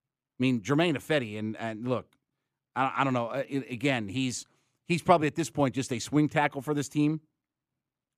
I mean Jermaine Effetti, and and look, I, I don't know. Again, he's he's probably at this point just a swing tackle for this team.